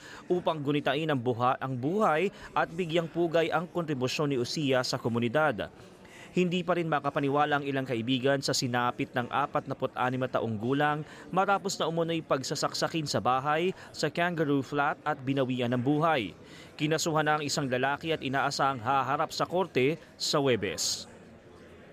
upang gunitain ang buha ang buhay at bigyang pugay ang kontribusyon ni Osias sa komunidad. Hindi pa rin makapaniwala ang ilang kaibigan sa sinapit ng apat 46 taong gulang marapos na umunoy pagsasaksakin sa bahay, sa kangaroo flat at binawian ng buhay. Kinasuhan ang isang lalaki at inaasang haharap sa korte sa Webes.